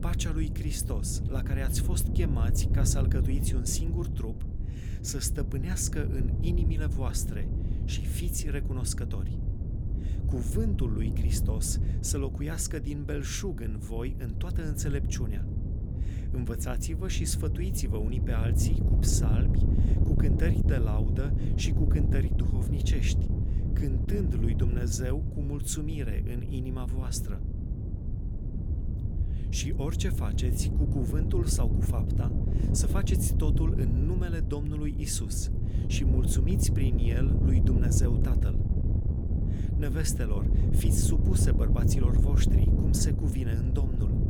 Pacea lui Hristos, la care ați fost chemați ca să alcătuiți un singur trup, să stăpânească în inimile voastre și fiți recunoscători cuvântul lui Hristos să locuiască din belșug în voi în toată înțelepciunea. Învățați-vă și sfătuiți-vă unii pe alții cu psalmi, cu cântări de laudă și cu cântări duhovnicești, cântând lui Dumnezeu cu mulțumire în inima voastră. Și orice faceți, cu cuvântul sau cu fapta, să faceți totul în numele Domnului Isus și mulțumiți prin El lui Dumnezeu Tatăl. Nevestelor, fiți supuse bărbaților voștri, cum se cuvine în Domnul.